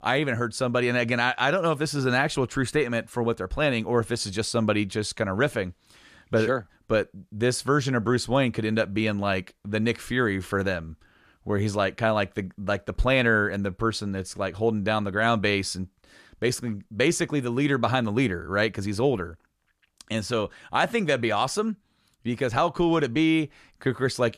I even heard somebody, and again, I, I don't know if this is an actual true statement for what they're planning, or if this is just somebody just kind of riffing. But sure. but this version of Bruce Wayne could end up being like the Nick Fury for them, where he's like kind of like the like the planner and the person that's like holding down the ground base and basically basically the leader behind the leader, right? Because he's older, and so I think that'd be awesome. Because how cool would it be, could Chris,